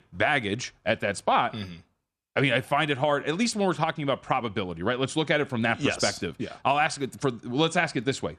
baggage at that spot, mm-hmm. I mean, I find it hard, at least when we're talking about probability, right? Let's look at it from that perspective. Yes. Yeah. I'll ask it for. Well, let's ask it this way